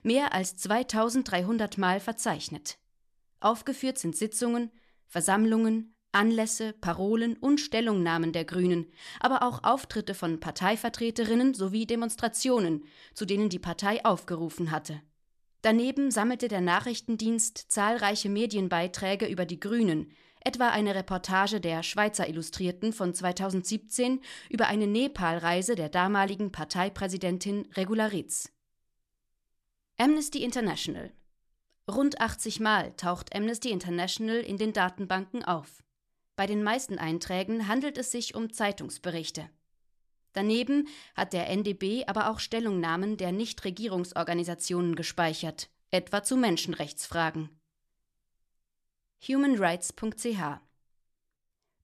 mehr als 2300 Mal verzeichnet. Aufgeführt sind Sitzungen, Versammlungen, Anlässe, Parolen und Stellungnahmen der Grünen, aber auch Auftritte von Parteivertreterinnen sowie Demonstrationen, zu denen die Partei aufgerufen hatte. Daneben sammelte der Nachrichtendienst zahlreiche Medienbeiträge über die Grünen, etwa eine Reportage der Schweizer Illustrierten von 2017 über eine Nepal-Reise der damaligen Parteipräsidentin Regularitz. Amnesty International. Rund 80 Mal taucht Amnesty International in den Datenbanken auf. Bei den meisten Einträgen handelt es sich um Zeitungsberichte. Daneben hat der NDB aber auch Stellungnahmen der Nichtregierungsorganisationen gespeichert, etwa zu Menschenrechtsfragen. HumanRights.ch